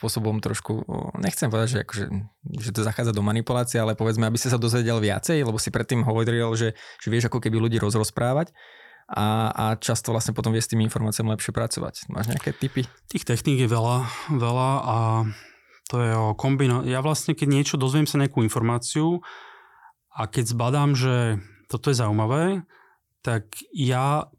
trošku... nechcem povedať, že, ako, že, že to zachádza do manipulácie, ale povedzme, aby si sa dozvedel viacej, lebo si predtým hovoril, že, že vieš ako keby ľudí rozprávať a, a často vlastne potom vie s tými informáciami lepšie pracovať. Máš nejaké tipy? Tých techník je veľa, veľa a to je kombinácia. Ja vlastne keď niečo dozviem sa nejakú informáciu, a keď zbadám, že toto je zaujímavé, tak ja